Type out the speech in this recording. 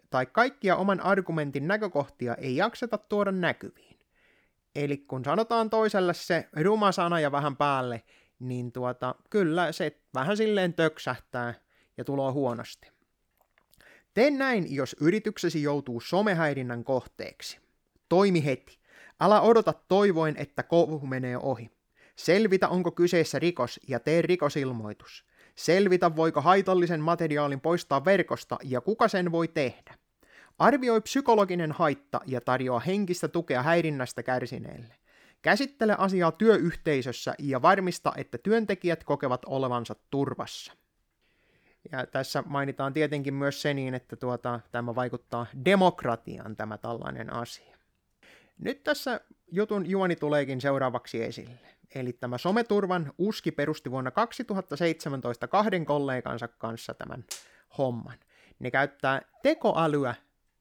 tai kaikkia oman argumentin näkökohtia ei jakseta tuoda näkyviin. Eli kun sanotaan toiselle se ruma sana ja vähän päälle, niin tuota, kyllä se vähän silleen töksähtää ja tuloa huonosti. Teen näin, jos yrityksesi joutuu somehäirinnän kohteeksi. Toimi heti. Älä odota toivoen, että kohu menee ohi. Selvitä, onko kyseessä rikos ja tee rikosilmoitus. Selvitä, voiko haitallisen materiaalin poistaa verkosta ja kuka sen voi tehdä. Arvioi psykologinen haitta ja tarjoa henkistä tukea häirinnästä kärsineelle. Käsittele asiaa työyhteisössä ja varmista, että työntekijät kokevat olevansa turvassa. Ja tässä mainitaan tietenkin myös se niin, että tuota, tämä vaikuttaa demokratiaan tämä tällainen asia. Nyt tässä jutun juoni tuleekin seuraavaksi esille. Eli tämä someturvan uski perusti vuonna 2017 kahden kollegansa kanssa tämän homman. Ne käyttää tekoälyä